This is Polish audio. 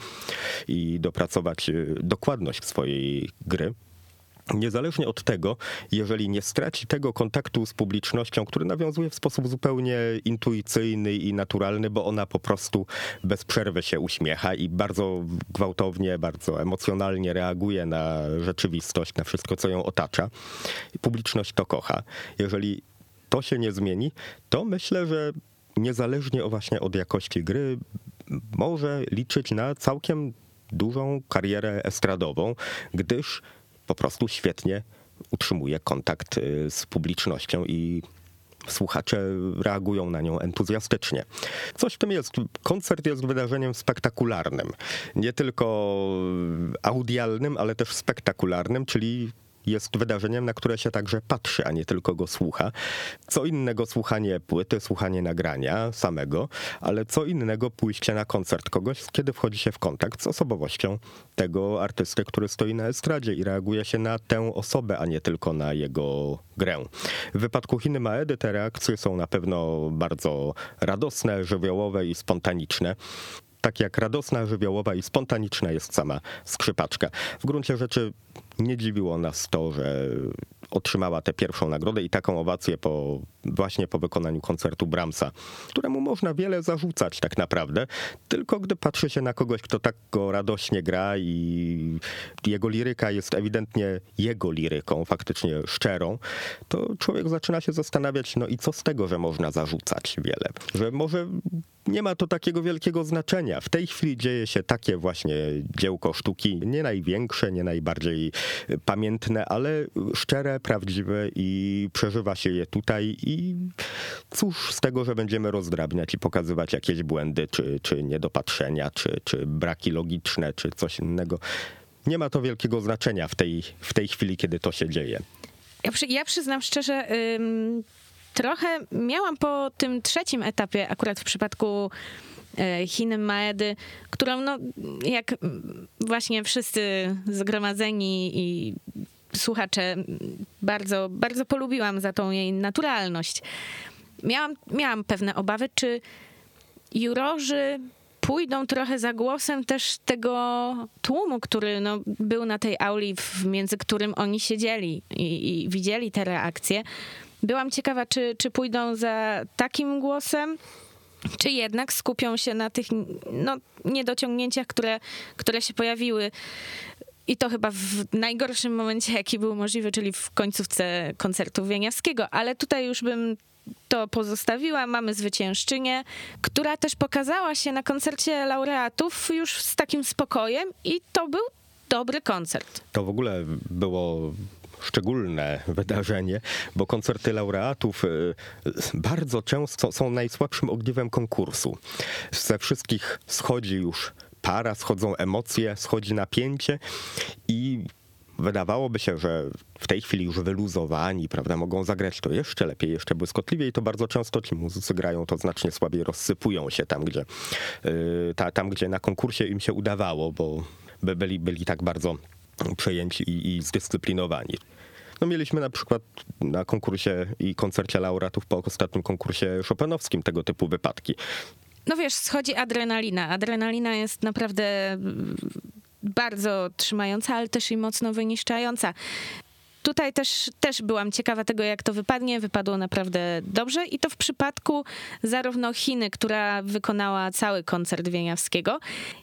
i dopracować dokładność swojej gry. Niezależnie od tego, jeżeli nie straci tego kontaktu z publicznością, który nawiązuje w sposób zupełnie intuicyjny i naturalny, bo ona po prostu bez przerwy się uśmiecha i bardzo gwałtownie, bardzo emocjonalnie reaguje na rzeczywistość, na wszystko, co ją otacza. Publiczność to kocha. Jeżeli to się nie zmieni, to myślę, że niezależnie właśnie od jakości gry może liczyć na całkiem dużą karierę estradową, gdyż po prostu świetnie utrzymuje kontakt z publicznością i słuchacze reagują na nią entuzjastycznie. Coś w tym jest, koncert jest wydarzeniem spektakularnym, nie tylko audialnym, ale też spektakularnym, czyli jest wydarzeniem, na które się także patrzy, a nie tylko go słucha. Co innego słuchanie płyty, słuchanie nagrania samego, ale co innego pójścia na koncert kogoś, kiedy wchodzi się w kontakt z osobowością, tego artysty, który stoi na estradzie i reaguje się na tę osobę, a nie tylko na jego grę. W wypadku Chiny Maedy te reakcje są na pewno bardzo radosne, żywiołowe i spontaniczne. Tak jak radosna, żywiołowa i spontaniczna jest sama skrzypaczka. W gruncie rzeczy nie dziwiło nas to, że otrzymała tę pierwszą nagrodę i taką owację po, właśnie po wykonaniu koncertu Brahmsa któremu można wiele zarzucać tak naprawdę. Tylko gdy patrzy się na kogoś, kto tak go radośnie gra i jego liryka jest ewidentnie jego liryką, faktycznie szczerą, to człowiek zaczyna się zastanawiać, no i co z tego, że można zarzucać wiele? Że może nie ma to takiego wielkiego znaczenia. W tej chwili dzieje się takie właśnie dziełko sztuki, nie największe, nie najbardziej pamiętne, ale szczere, prawdziwe i przeżywa się je tutaj i... Cóż z tego, że będziemy rozdrabniać i pokazywać jakieś błędy, czy, czy niedopatrzenia, czy, czy braki logiczne, czy coś innego? Nie ma to wielkiego znaczenia w tej, w tej chwili, kiedy to się dzieje. Ja, przy, ja przyznam szczerze, ym, trochę miałam po tym trzecim etapie, akurat w przypadku yy, Chiny Maedy, którą no, jak właśnie wszyscy zgromadzeni i słuchacze, bardzo, bardzo polubiłam za tą jej naturalność. Miałam, miałam pewne obawy, czy jurorzy pójdą trochę za głosem też tego tłumu, który no, był na tej auli, w między którym oni siedzieli i, i widzieli te reakcje. Byłam ciekawa, czy, czy pójdą za takim głosem, czy jednak skupią się na tych no, niedociągnięciach, które, które się pojawiły. I to chyba w najgorszym momencie, jaki był możliwy, czyli w końcówce koncertu Wieniawskiego, ale tutaj już bym. To pozostawiła mamy zwycięzcę, która też pokazała się na koncercie laureatów już z takim spokojem, i to był dobry koncert. To w ogóle było szczególne wydarzenie, bo koncerty laureatów bardzo często są najsłabszym ogniwem konkursu. Ze wszystkich schodzi już para, schodzą emocje, schodzi napięcie, i wydawałoby się, że w tej chwili już wyluzowani, prawda, mogą zagrać to jeszcze lepiej, jeszcze błyskotliwie i to bardzo często ci muzycy grają to znacznie słabiej, rozsypują się tam, gdzie, yy, ta, tam, gdzie na konkursie im się udawało, bo by byli, byli tak bardzo przejęci i, i zdyscyplinowani. No, mieliśmy na przykład na konkursie i koncercie laureatów po ostatnim konkursie szopenowskim tego typu wypadki. No wiesz, schodzi adrenalina. Adrenalina jest naprawdę bardzo trzymająca, ale też i mocno wyniszczająca. Tutaj też, też byłam ciekawa tego, jak to wypadnie. Wypadło naprawdę dobrze. I to w przypadku zarówno Chiny, która wykonała cały koncert Wieniawskiego.